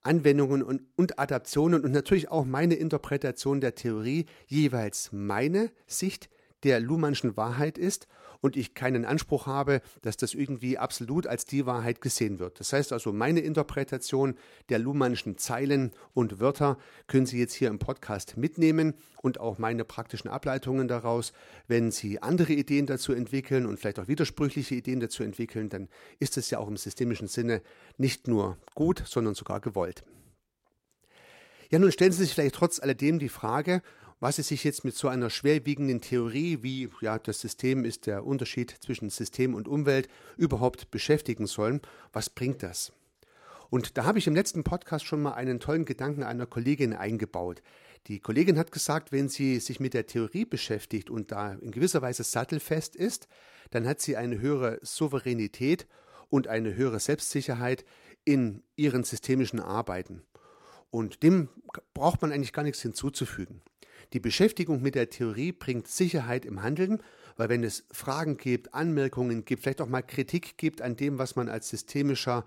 Anwendungen und Adaptionen und natürlich auch meine Interpretation der Theorie jeweils meine Sicht der luhmannschen wahrheit ist und ich keinen anspruch habe dass das irgendwie absolut als die wahrheit gesehen wird das heißt also meine interpretation der luhmannschen zeilen und wörter können sie jetzt hier im podcast mitnehmen und auch meine praktischen ableitungen daraus wenn sie andere ideen dazu entwickeln und vielleicht auch widersprüchliche ideen dazu entwickeln dann ist es ja auch im systemischen sinne nicht nur gut sondern sogar gewollt ja nun stellen sie sich vielleicht trotz alledem die frage was sie sich jetzt mit so einer schwerwiegenden Theorie wie ja das System ist der Unterschied zwischen System und Umwelt überhaupt beschäftigen sollen, was bringt das? Und da habe ich im letzten Podcast schon mal einen tollen Gedanken einer Kollegin eingebaut. Die Kollegin hat gesagt, wenn sie sich mit der Theorie beschäftigt und da in gewisser Weise sattelfest ist, dann hat sie eine höhere Souveränität und eine höhere Selbstsicherheit in ihren systemischen Arbeiten. Und dem braucht man eigentlich gar nichts hinzuzufügen. Die Beschäftigung mit der Theorie bringt Sicherheit im Handeln, weil wenn es Fragen gibt, Anmerkungen gibt, vielleicht auch mal Kritik gibt an dem, was man als systemischer,